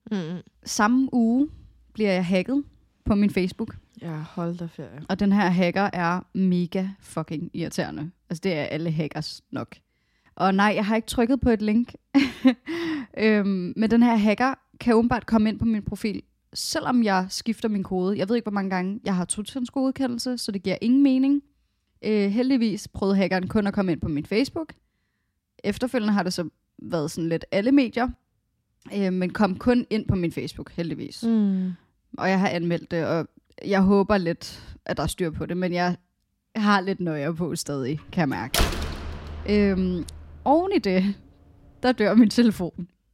Samme uge bliver jeg hacket på min Facebook. Jeg ja, hold da fjerde. Og den her hacker er mega fucking irriterende. Altså, det er alle hackers nok. Og nej, jeg har ikke trykket på et link. øhm, men den her hacker kan åbenbart komme ind på min profil, Selvom jeg skifter min kode, jeg ved ikke, hvor mange gange, jeg har godkendelse, så det giver ingen mening. Øh, heldigvis prøvede hackeren kun at komme ind på min Facebook. Efterfølgende har det så været sådan lidt alle medier, øh, men kom kun ind på min Facebook, heldigvis. Mm. Og jeg har anmeldt det, og jeg håber lidt, at der er styr på det, men jeg har lidt nøje på stadig, kan jeg mærke. Øh, oven i det, der dør min telefon.